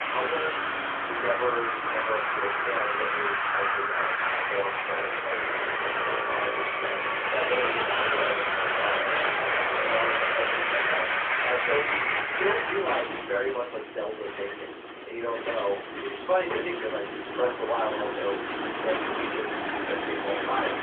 puzzles just never never appealed to me. I was definitely I would rather platform or play like Pokemon instead. Definitely the Mario and Pokemon uh, arm of Nintendo. Uh, so y- y- you don't realize it's very much like Zelda thinking, and you don't know, which is funny to think that like Breath of the Wild also many consider it to be the best game of all time